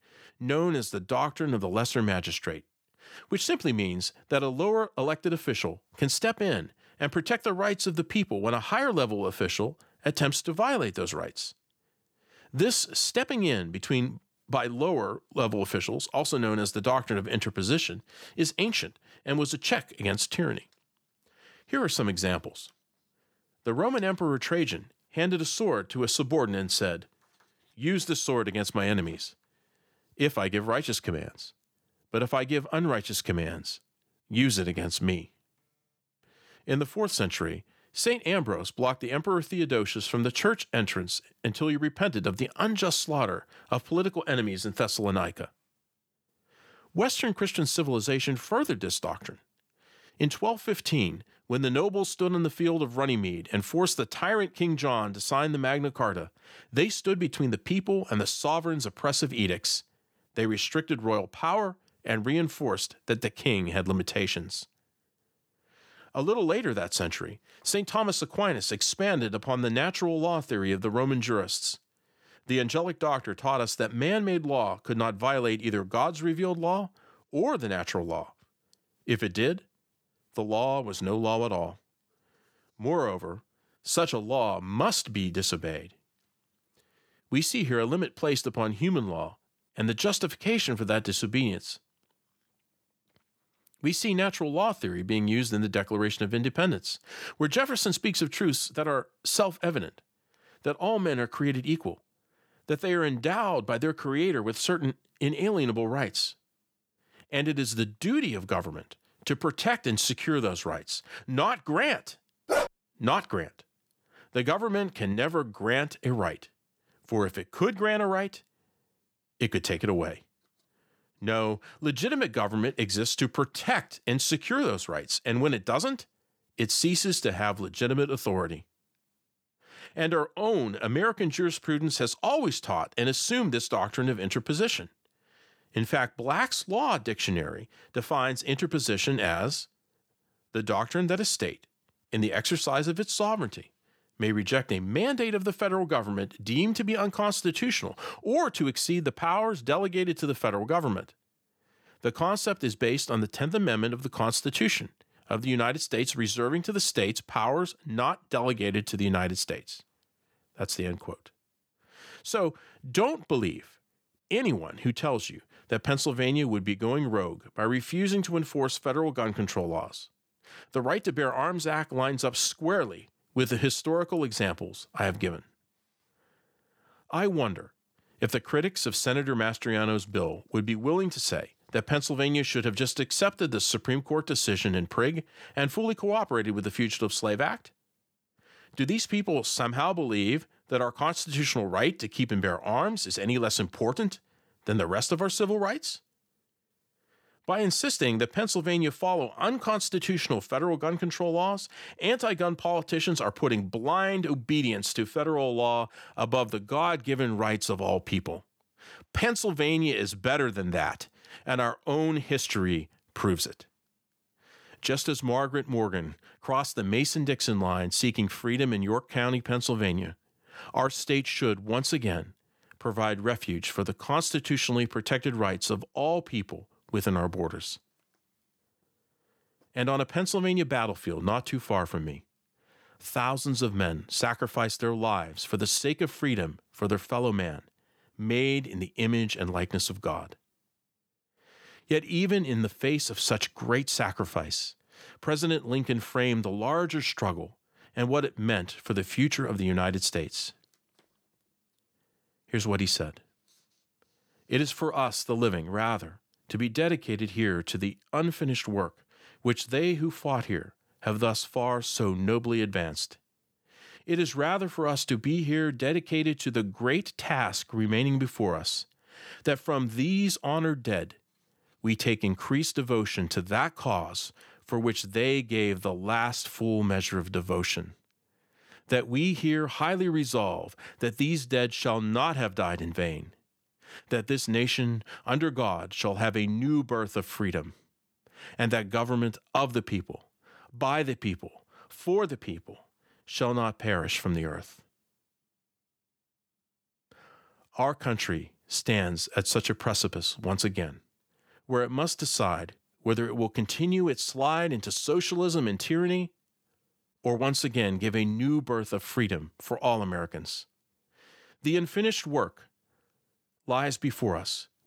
known as the doctrine of the lesser magistrate, which simply means that a lower elected official can step in and protect the rights of the people when a higher level official attempts to violate those rights. This stepping in between by lower level officials, also known as the doctrine of interposition, is ancient and was a check against tyranny. Here are some examples. The Roman Emperor Trajan handed a sword to a subordinate and said, Use this sword against my enemies if I give righteous commands, but if I give unrighteous commands, use it against me. In the fourth century, St. Ambrose blocked the Emperor Theodosius from the church entrance until he repented of the unjust slaughter of political enemies in Thessalonica. Western Christian civilization furthered this doctrine. In 1215, when the nobles stood on the field of Runnymede and forced the tyrant King John to sign the Magna Carta, they stood between the people and the sovereign's oppressive edicts. They restricted royal power and reinforced that the king had limitations. A little later that century, St. Thomas Aquinas expanded upon the natural law theory of the Roman jurists. The angelic doctor taught us that man made law could not violate either God's revealed law or the natural law. If it did, the law was no law at all. Moreover, such a law must be disobeyed. We see here a limit placed upon human law and the justification for that disobedience. We see natural law theory being used in the Declaration of Independence, where Jefferson speaks of truths that are self evident that all men are created equal, that they are endowed by their Creator with certain inalienable rights. And it is the duty of government to protect and secure those rights, not grant. Not grant. The government can never grant a right, for if it could grant a right, it could take it away. No, legitimate government exists to protect and secure those rights, and when it doesn't, it ceases to have legitimate authority. And our own American jurisprudence has always taught and assumed this doctrine of interposition. In fact, Black's Law Dictionary defines interposition as the doctrine that a state, in the exercise of its sovereignty, May reject a mandate of the federal government deemed to be unconstitutional or to exceed the powers delegated to the federal government. The concept is based on the Tenth Amendment of the Constitution of the United States reserving to the states powers not delegated to the United States. That's the end quote. So don't believe anyone who tells you that Pennsylvania would be going rogue by refusing to enforce federal gun control laws. The Right to Bear Arms Act lines up squarely. With the historical examples I have given. I wonder if the critics of Senator Mastriano's bill would be willing to say that Pennsylvania should have just accepted the Supreme Court decision in Prigg and fully cooperated with the Fugitive Slave Act? Do these people somehow believe that our constitutional right to keep and bear arms is any less important than the rest of our civil rights? By insisting that Pennsylvania follow unconstitutional federal gun control laws, anti gun politicians are putting blind obedience to federal law above the God given rights of all people. Pennsylvania is better than that, and our own history proves it. Just as Margaret Morgan crossed the Mason Dixon line seeking freedom in York County, Pennsylvania, our state should once again provide refuge for the constitutionally protected rights of all people. Within our borders. And on a Pennsylvania battlefield not too far from me, thousands of men sacrificed their lives for the sake of freedom for their fellow man, made in the image and likeness of God. Yet, even in the face of such great sacrifice, President Lincoln framed the larger struggle and what it meant for the future of the United States. Here's what he said It is for us, the living, rather. To be dedicated here to the unfinished work which they who fought here have thus far so nobly advanced. It is rather for us to be here dedicated to the great task remaining before us that from these honored dead we take increased devotion to that cause for which they gave the last full measure of devotion. That we here highly resolve that these dead shall not have died in vain. That this nation under God shall have a new birth of freedom, and that government of the people, by the people, for the people, shall not perish from the earth. Our country stands at such a precipice once again, where it must decide whether it will continue its slide into socialism and tyranny, or once again give a new birth of freedom for all Americans. The unfinished work. Lies before us